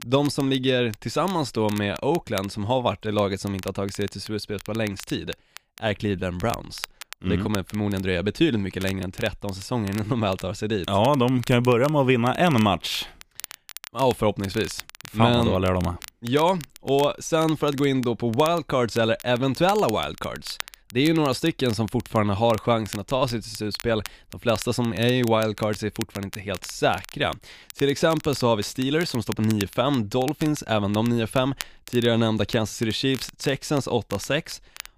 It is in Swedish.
de som ligger tillsammans då med Oakland, som har varit det laget som inte har tagit sig till slutspel på längst tid, är Cleveland Browns mm. Det kommer förmodligen dröja betydligt mycket längre än 13 säsonger innan de väl tar sig dit Ja, de kan ju börja med att vinna en match Ja, oh, förhoppningsvis Fan, Men då dåliga de är Ja, och sen för att gå in då på wildcards eller eventuella wildcards det är ju några stycken som fortfarande har chansen att ta sig till slutspel, de flesta som är i wildcards är fortfarande inte helt säkra. Till exempel så har vi Steelers som står på 9-5, Dolphins även de 9-5, tidigare nämnda Kansas City Chiefs, Texans